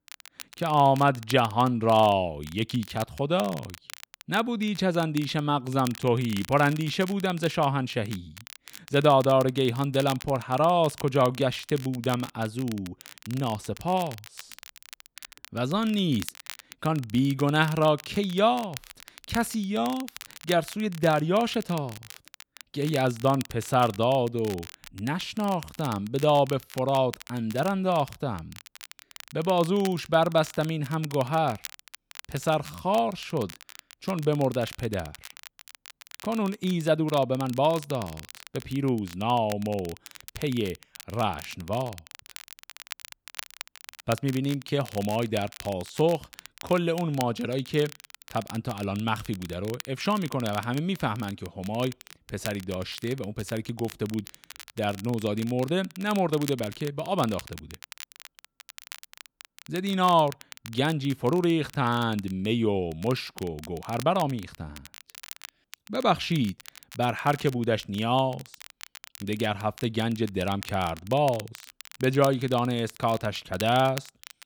که آمد جهان را یکی کت خدای نبودی چه از اندیشه مغزم توهی پر بودم ز شاهنشهی ز دادار گیهان دلم پر حراس کجا گشته بودم از او ناسپاس و از آن نیز کان بیگنه را کی یافت کسی یافت گر سوی دریا شتافت گی از دان پسر داد و نشناختم به داب فرات اندر انداختم به بازوش بربستم این هم گوهر پسر خار شد چون به مردش پدر کنون ایزد او را به من باز داد به پیروز نام و پی واد پس میبینیم که همای در پاسخ کل اون ماجرایی که طبعا تا الان مخفی بوده رو افشا میکنه و همه میفهمند که همای پسری داشته و اون پسری که گفته بود در نوزادی مرده نمرده بوده بلکه به آب انداخته بوده زدینار گنجی فرو ریختند می و مشک و گوهر برامیختند ببخشید بر هر که بودش نیاز دگر هفته گنج درم کرد باز به جایی که دانه است کاتش کده است